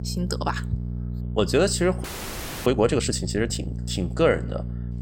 心得吧。我觉得其实回国这个事情其实挺挺个人的